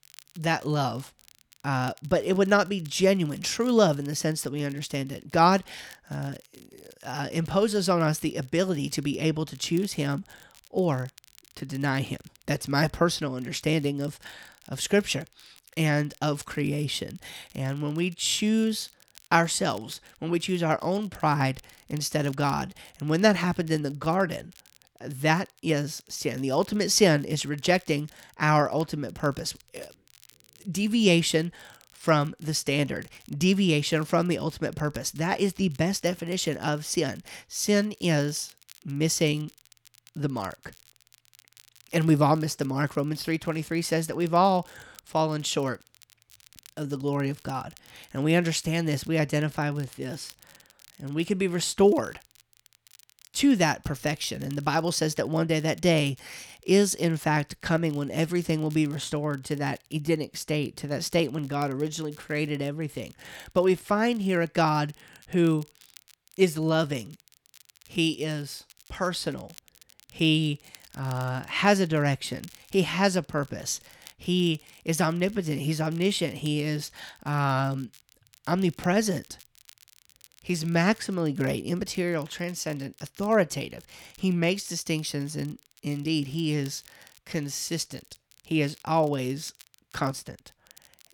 that love, uh, but it would not be genuine true love in the sense that we understand it. God uh, uh, imposes on us the ability to be able to choose Him or to deny Him. That's my personal understanding of. Of scripture and of creation, and when we choose ourselves, when we choose our own pride instead of God, and when that happened in the garden, that is sin. The ultimate sin is rejecting our ultimate purpose, deviation from the standard, deviation from the ultimate purpose. That is the best definition of sin sin is missing the mark and we've all missed the mark romans 3.23 says that we've all fallen short of the glory of god and we understand this we identify with this and we can be restored to that perfection and the bible says that one day that day is in fact coming when everything will be restored to that edenic state to that state when god originally created everything but we find here a god who is loving he is personal he uh, has a direction he has a purpose he is omnipotent he's omniscient he is um omnipresent he's maximally great immaterial transcendent authoritative he makes distinctions and in, indeed he is consistent he is always constant